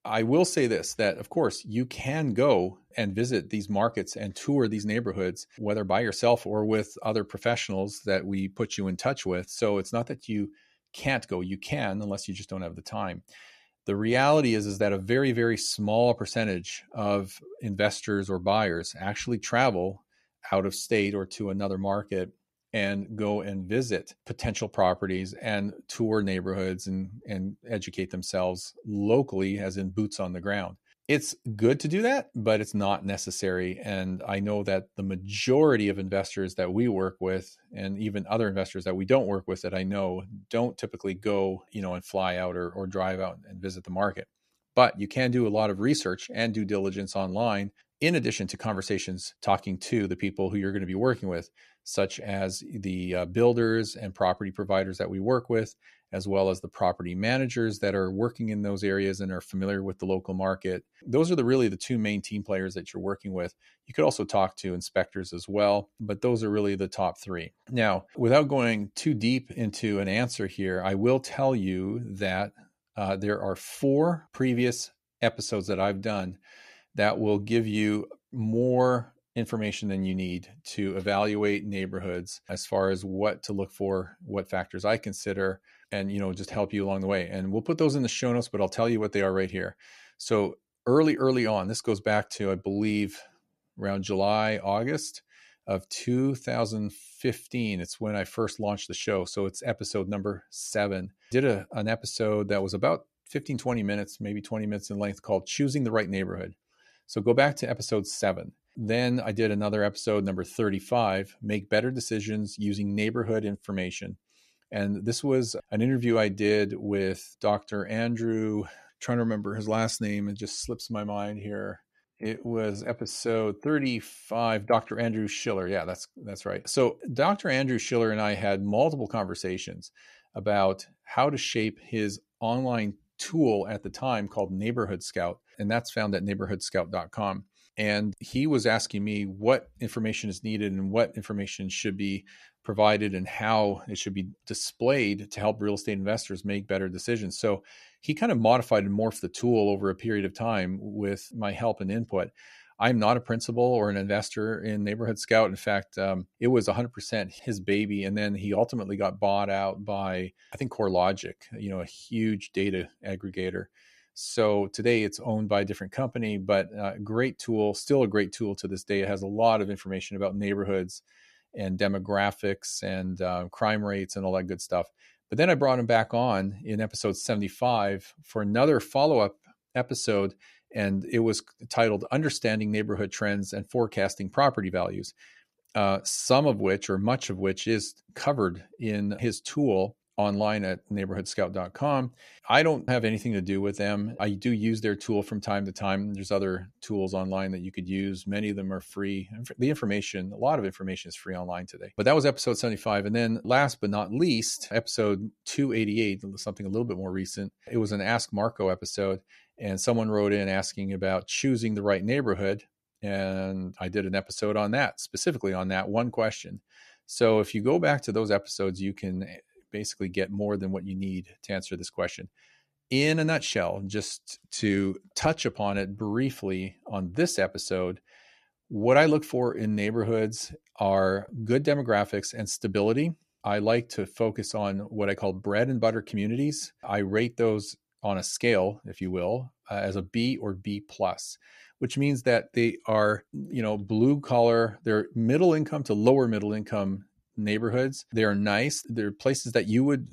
I will say this that of course you can go and visit these markets and tour these neighborhoods whether by yourself or with other professionals that we put you in touch with so it's not that you can't go you can unless you just don't have the time the reality is is that a very very small percentage of investors or buyers actually travel out of state or to another market and go and visit potential properties and tour neighborhoods and, and educate themselves locally as in boots on the ground. It's good to do that, but it's not necessary. And I know that the majority of investors that we work with, and even other investors that we don't work with that I know don't typically go, you know, and fly out or, or drive out and visit the market. But you can do a lot of research and due diligence online. In addition to conversations talking to the people who you're going to be working with, such as the uh, builders and property providers that we work with, as well as the property managers that are working in those areas and are familiar with the local market, those are the really the two main team players that you're working with. You could also talk to inspectors as well, but those are really the top three. Now, without going too deep into an answer here, I will tell you that uh, there are four previous episodes that I've done that will give you more information than you need to evaluate neighborhoods as far as what to look for what factors i consider and you know just help you along the way and we'll put those in the show notes but i'll tell you what they are right here so early early on this goes back to i believe around july august of 2015 it's when i first launched the show so it's episode number seven did a, an episode that was about 15 20 minutes maybe 20 minutes in length called choosing the right neighborhood so go back to episode 7 then i did another episode number 35 make better decisions using neighborhood information and this was an interview i did with dr andrew trying to remember his last name it just slips my mind here it was episode 35 dr andrew schiller yeah that's that's right so dr andrew schiller and i had multiple conversations about how to shape his online tool at the time called neighborhood scout and that's found at neighborhoodscout.com and he was asking me what information is needed and what information should be provided and how it should be displayed to help real estate investors make better decisions so he kind of modified and morphed the tool over a period of time with my help and input i'm not a principal or an investor in neighborhood scout in fact um, it was 100% his baby and then he ultimately got bought out by i think corelogic you know a huge data aggregator so, today it's owned by a different company, but a great tool, still a great tool to this day. It has a lot of information about neighborhoods and demographics and uh, crime rates and all that good stuff. But then I brought him back on in episode 75 for another follow up episode, and it was titled Understanding Neighborhood Trends and Forecasting Property Values, uh, some of which, or much of which, is covered in his tool. Online at neighborhoodscout.com. I don't have anything to do with them. I do use their tool from time to time. There's other tools online that you could use. Many of them are free. The information, a lot of information, is free online today. But that was episode 75. And then last but not least, episode 288, something a little bit more recent. It was an Ask Marco episode. And someone wrote in asking about choosing the right neighborhood. And I did an episode on that, specifically on that one question. So if you go back to those episodes, you can. Basically, get more than what you need to answer this question in a nutshell, just to touch upon it briefly on this episode, what I look for in neighborhoods are good demographics and stability. I like to focus on what I call bread and butter communities. I rate those on a scale, if you will, uh, as a B or B plus, which means that they are you know blue collar they're middle income to lower middle income. Neighborhoods. They are nice. They're places that you would